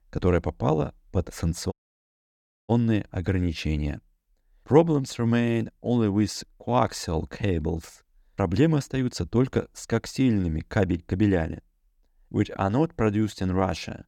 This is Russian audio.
которая попало под санкционные ограничения. Problems remain only with coaxial cables. Проблемы остаются только с коксильными кабель кабелями, which are not produced in Russia,